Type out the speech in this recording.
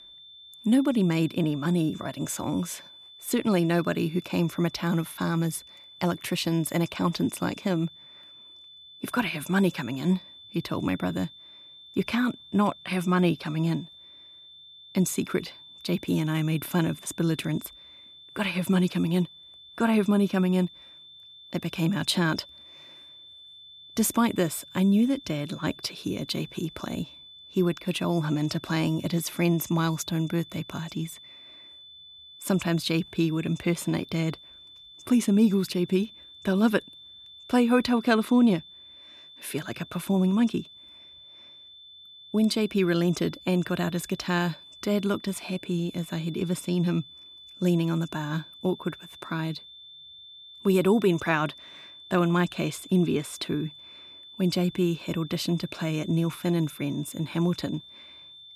Nobody made any money writing songs, certainly nobody who came from a town of farmers, electricians, and accountants like him. You've got to have money coming in, he told my brother. You can't not have money coming in. In secret, JP and I made fun of this belligerence gotta have money coming in gotta have money coming in it became our chant. despite this i knew that dad liked to hear jp play he would cajole him into playing at his friend's milestone birthday parties sometimes jp would impersonate dad Please some eagles jp they'll love it play hotel california i feel like a performing monkey when jp relented and got out his guitar dad looked as happy as i had ever seen him leaning on the bar, awkward with pride. We had all been proud, though in my case envious too, when JP had auditioned to play at Neil Finn and Friends in Hamilton,